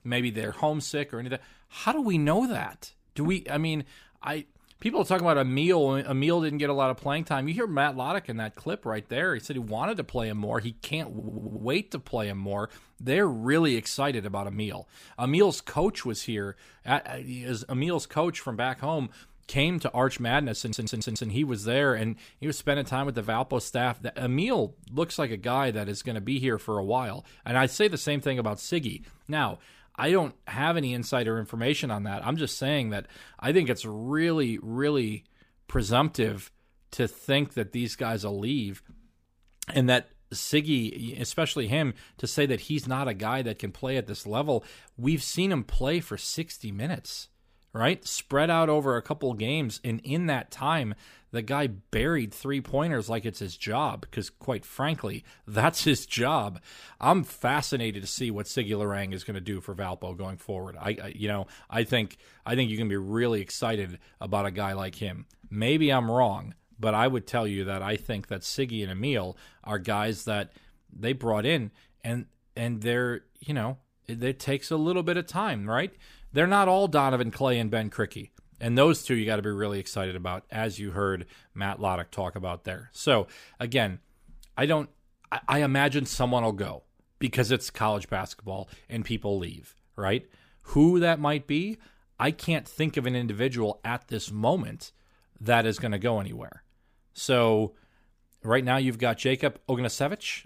maybe they're homesick or anything. How do we know that? Do we? I mean, I. People are talking about Emil. Emil didn't get a lot of playing time. You hear Matt Lottick in that clip right there. He said he wanted to play him more. He can't wait to play him more. They're really excited about Emil. Emil's coach was here. Emil's coach from back home came to Arch Madness and he was there and he was spending time with the Valpo staff. Emil looks like a guy that is going to be here for a while. And I say the same thing about Siggy. Now, I don't have any insider information on that. I'm just saying that I think it's really, really presumptive to think that these guys will leave and that Siggy especially him to say that he's not a guy that can play at this level. We've seen him play for 60 minutes, right? Spread out over a couple of games and in that time the guy buried three pointers like it's his job because quite frankly, that's his job. I'm fascinated to see what Siggy Lorang is going to do for Valpo going forward. I, I you know I think I think you can be really excited about a guy like him. Maybe I'm wrong, but I would tell you that I think that Siggy and Emil are guys that they brought in and and they're, you know, it, it takes a little bit of time, right? They're not all Donovan Clay and Ben Cricky. And those two you gotta be really excited about, as you heard Matt lottick talk about there. So again, I don't I, I imagine someone'll go because it's college basketball and people leave, right? Who that might be, I can't think of an individual at this moment. That is going to go anywhere. So right now you've got Jacob Ogunsevich,